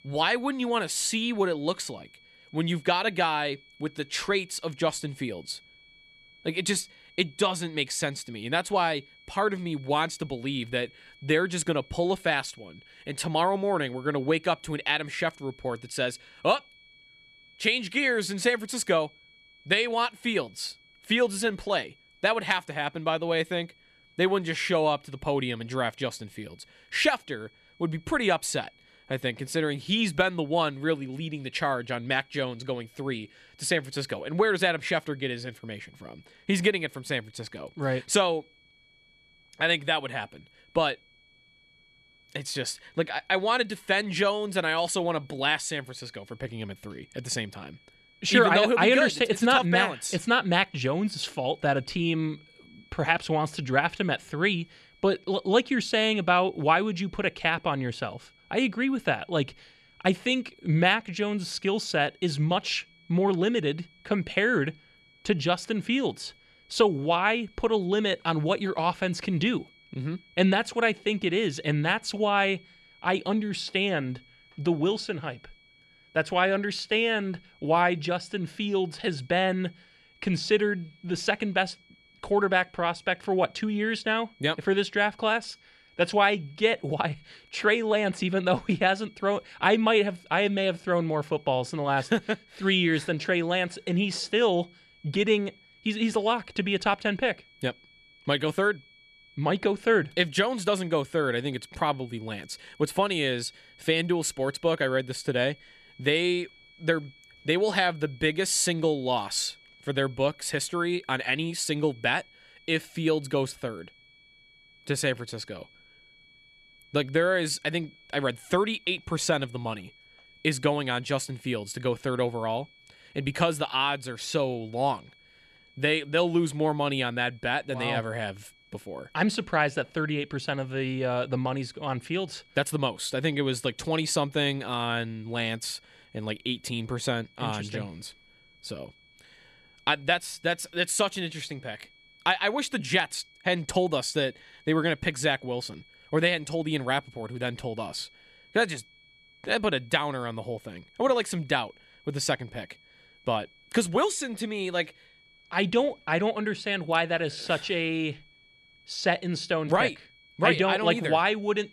why wouldn't you want to see what it looks like when you've got a guy with the traits of justin fields like it just it doesn't make sense to me and that's why part of me wants to believe that they're just gonna pull a fast one and tomorrow morning we're gonna wake up to an adam schefter report that says oh change gears in san francisco they want Fields. Fields is in play. That would have to happen, by the way, I think. They wouldn't just show up to the podium and draft Justin Fields. Schefter would be pretty upset, I think, considering he's been the one really leading the charge on Mac Jones going three to San Francisco. And where does Adam Schefter get his information from? He's getting it from San Francisco. Right. So I think that would happen. But it's just like I, I want to defend Jones, and I also want to blast San Francisco for picking him at three at the same time. Sure, I, I understand. Good. It's, it's not Ma- balance. It's not Mac Jones' fault that a team perhaps wants to draft him at three. But, l- like you're saying, about why would you put a cap on yourself? I agree with that. Like, I think Mac Jones' skill set is much more limited compared to Justin Fields. So, why put a limit on what your offense can do? Mm-hmm. And that's what I think it is. And that's why I understand the Wilson hype. That's why I understand why Justin Fields has been considered the second-best quarterback prospect for what two years now yep. for this draft class. That's why I get why Trey Lance, even though he hasn't thrown, I might have, I may have thrown more footballs in the last three years than Trey Lance, and he's still getting—he's he's a lock to be a top ten pick. Yep, might go third. Might go third. If Jones doesn't go third, I think it's probably Lance. What's funny is FanDuel Sportsbook. I read this today they they they will have the biggest single loss for their books history on any single bet if fields goes third to san francisco like there is i think i read 38% of the money is going on justin fields to go third overall and because the odds are so long they they'll lose more money on that bet than wow. they ever have before. I'm surprised that 38% of the uh, the money's on fields. That's the most. I think it was like 20 something on Lance and like 18% on Jones. So I, that's that's that's such an interesting pick. I, I wish the Jets hadn't told us that they were going to pick Zach Wilson. Or they hadn't told Ian Rappaport who then told us. That just that put a downer on the whole thing. I would have liked some doubt with the second pick. But, because Wilson to me, like I don't I don't understand why that is such a set-in-stone right. right. I don't, I don't like. Either. Why wouldn't